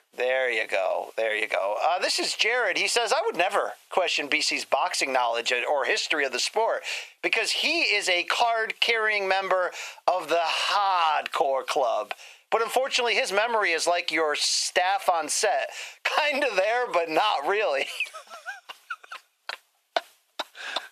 there you go there you go uh, this is jared he says i would never question bc's boxing knowledge or history of the sport because he is a card carrying member of the hardcore club but unfortunately his memory is like your staff on set kind of there but not really